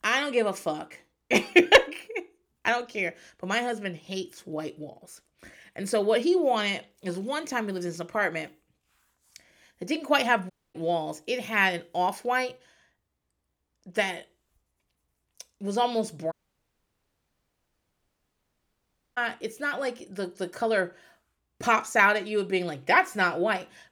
I don't give a fuck. I don't care, but my husband hates white walls. And so, what he wanted is one time he lived in an apartment. It didn't quite have white walls. It had an off-white that was almost brown. cannot. It's not like the the color pops out at you of being like that's not white.